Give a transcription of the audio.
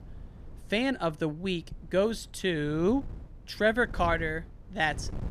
Fan of the week goes to Trevor Carter. That's